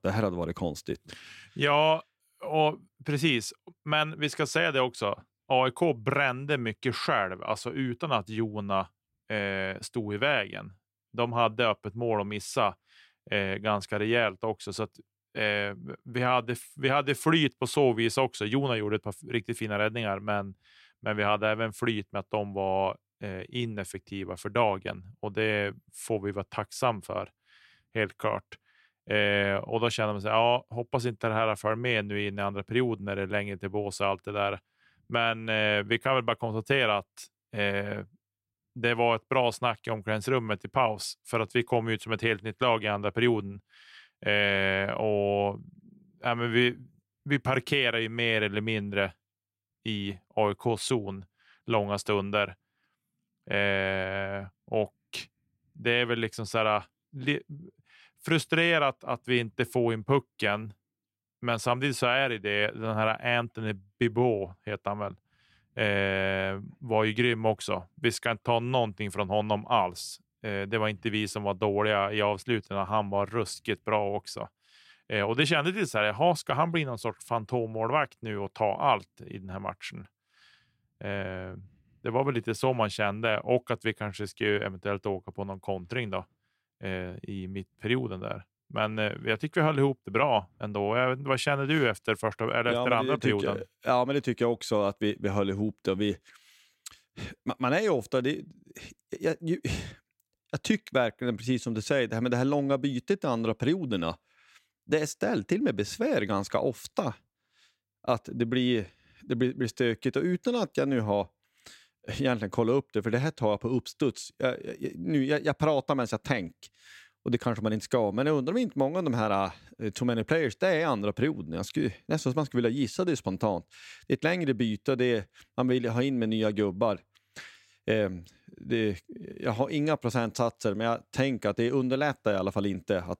det här hade varit konstigt. Ja, och precis. Men vi ska säga det också. AIK brände mycket själv, alltså utan att Jona eh, stod i vägen. De hade öppet mål att missa eh, ganska rejält också. Så att, eh, vi, hade, vi hade flyt på så vis också. Jona gjorde ett par f- riktigt fina räddningar, men, men vi hade även flyt med att de var eh, ineffektiva för dagen och det får vi vara tacksamma för, helt klart. Eh, och då känner man sig, ja, hoppas inte det här har med nu i i andra period. när det är längre till Bås och allt det där. Men eh, vi kan väl bara konstatera att eh, det var ett bra snack i omklädningsrummet i paus för att vi kom ut som ett helt nytt lag i andra perioden. Eh, och, ja, men vi vi parkerar ju mer eller mindre i AIK zon långa stunder. Eh, och Det är väl liksom så här, frustrerat att vi inte får in pucken, men samtidigt så är det Den här Anthony Bibaud heter han väl? Eh, var ju grym också. Vi ska inte ta någonting från honom alls. Eh, det var inte vi som var dåliga i avslutningarna. Han var ruskigt bra också. Eh, och det kändes lite så här: ska han bli någon sorts fantommålvakt nu och ta allt i den här matchen? Eh, det var väl lite så man kände. Och att vi kanske skulle eventuellt åka på någon kontring eh, i mitt perioden där. Men jag tycker vi höll ihop det bra ändå. Vad känner du efter första, eller ja, efter det, andra det perioden? Jag, ja, men det tycker jag också, att vi, vi höll ihop det. Och vi, man, man är ju ofta... Det, jag, jag, jag tycker verkligen, precis som du säger, det här med det här långa bytet i andra perioderna. Det är ställer till med besvär ganska ofta. Att det blir, det, blir, det blir stökigt och utan att jag nu har egentligen kollat upp det, för det här tar jag på uppstuds. Jag, jag, nu, jag, jag pratar medan jag tänker och det kanske man inte ska, men jag undrar om inte många av de här too many players, det är andra perioden. Jag skulle nästan vilja gissa det är spontant. Det är ett längre byte, det man vill ha in med nya gubbar. Eh, det, jag har inga procentsatser, men jag tänker att det underlättar i alla fall inte